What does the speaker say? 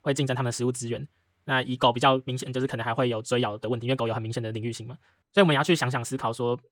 会竞争他们的食物资源。那以狗比较明显，就是可能还会有追咬的问题，因为狗有很明显的领域性嘛。所以我们也要去想想思考，说